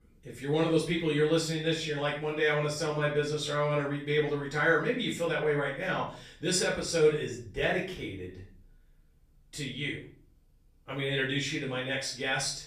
if you're one of those people you're listening to this and you're like one day i want to sell my business or i want to re- be able to retire or maybe you feel that way right now this episode is dedicated to you i'm going to introduce you to my next guest